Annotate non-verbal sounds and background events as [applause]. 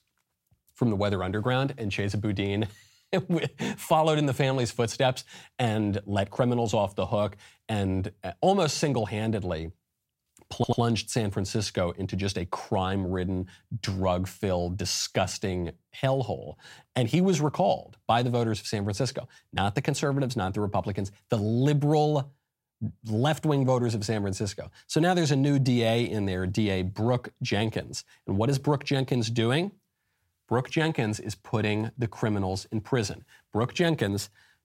from the Weather Underground, and Chesa Boudin [laughs] followed in the family's footsteps and let criminals off the hook and almost single-handedly plunged San Francisco into just a crime-ridden, drug-filled, disgusting hellhole and he was recalled by the voters of San Francisco, not the conservatives, not the Republicans, the liberal left-wing voters of San Francisco. So now there's a new DA in there, DA Brooke Jenkins. And what is Brooke Jenkins doing? Brooke Jenkins is putting the criminals in prison. Brooke Jenkins